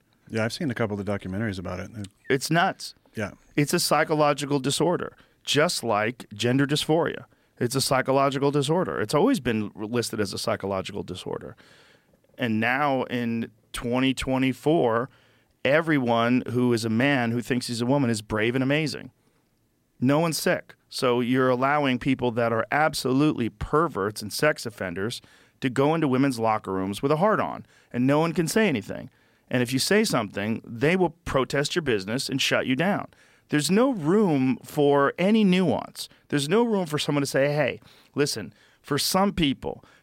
Yeah, I've seen a couple of the documentaries about it. It's nuts. Yeah. It's a psychological disorder, just like gender dysphoria. It's a psychological disorder. It's always been listed as a psychological disorder. And now in 2024, everyone who is a man who thinks he's a woman is brave and amazing. No one's sick. So you're allowing people that are absolutely perverts and sex offenders to go into women's locker rooms with a heart on, and no one can say anything. And if you say something, they will protest your business and shut you down. There's no room for any nuance. There's no room for someone to say, hey, listen, for some people,